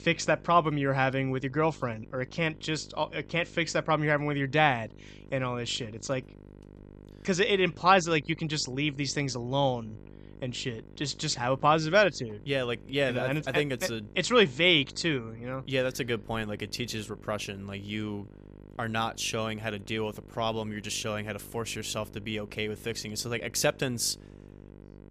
fix that problem you're having with your girlfriend, or it can't just, it can't fix that problem you're having with your dad and all this shit. It's like, because it implies that like you can just leave these things alone and shit. Just, just have a positive attitude. Yeah, like yeah, and that, you know, and I think it's and, and, a, it's really vague too, you know. Yeah, that's a good point. Like it teaches repression, like you. Are not showing how to deal with a problem. You're just showing how to force yourself to be okay with fixing it. So, like, acceptance